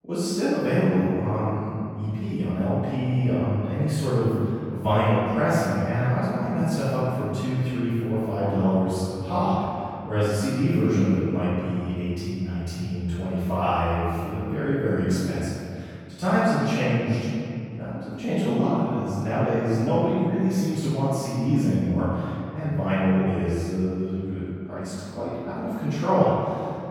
was still available on ep on lp on any sort of vinyl pressing and i was buying that stuff up for two three four five dollars a pop whereas a cd version of it might be 18 19 25 very very expensive so times had changed times have changed a lot as nowadays nobody really seems to want CDs anymore and vinyl is uh, priced quite out of control